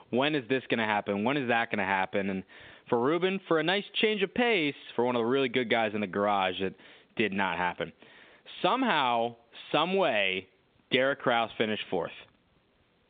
When is this gonna happen? When is that gonna happen? And for Ruben, for a nice change of pace, for one of the really good guys in the garage, it did not happen. Somehow, some way, Derek Krause finished fourth.